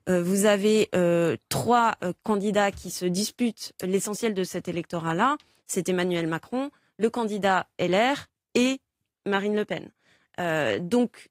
vous avez euh, trois euh, candidats qui se disputent l'essentiel de cet électorat-là. C'est Emmanuel Macron, le candidat LR et... Marine Le Pen. Euh, donc,